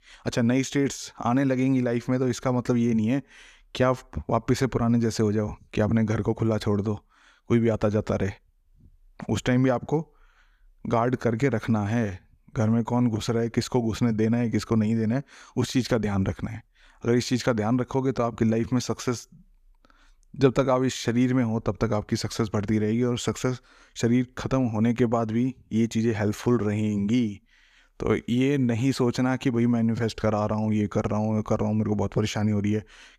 अच्छा नई स्टेट्स आने लगेंगी लाइफ में तो इसका मतलब ये नहीं है कि आप वापस से पुराने जैसे हो जाओ कि आपने घर को खुला छोड़ दो कोई भी आता जाता रहे उस टाइम भी आपको गार्ड करके रखना है घर में कौन घुस रहा है किसको घुसने देना है किसको नहीं देना है उस चीज़ का ध्यान रखना है अगर इस चीज़ का ध्यान रखोगे तो आपकी लाइफ में सक्सेस जब तक आप इस शरीर में हो तब तक आपकी सक्सेस बढ़ती रहेगी और सक्सेस शरीर खत्म होने के बाद भी ये चीज़ें हेल्पफुल रहेंगी तो ये नहीं सोचना कि भाई मैनिफेस्ट करा रहा हूँ ये कर रहा हूँ ये कर रहा हूँ मेरे को बहुत परेशानी हो रही है